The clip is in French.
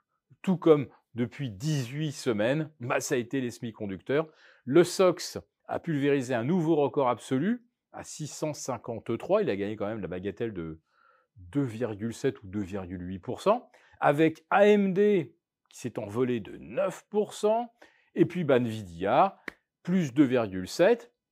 tout comme depuis 18 semaines, bah, ça a été les semi-conducteurs. Le Sox a pulvérisé un nouveau record absolu à 653. Il a gagné quand même la bagatelle de... 2,7 ou 2,8%, avec AMD qui s'est envolé de 9%, et puis Banvidia, plus